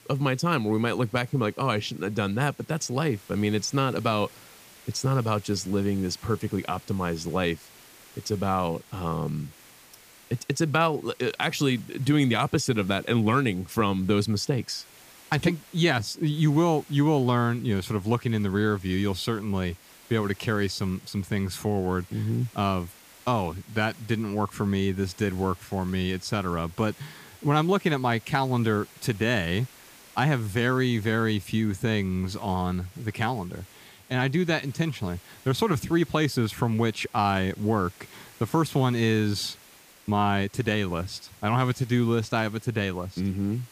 of my time." Or we might look back and be like, "Oh, I shouldn't have done that." But that's life. I mean, it's not about it's not about just living this perfectly optimized life. It's about um it's it's about actually doing the opposite of that and learning from those mistakes i think yes you will you will learn you know sort of looking in the rear view you'll certainly be able to carry some some things forward mm-hmm. of oh that didn't work for me this did work for me etc but when i'm looking at my calendar today i have very very few things on the calendar and i do that intentionally there's sort of three places from which i work the first one is my today list i don't have a to-do list i have a today list mm-hmm.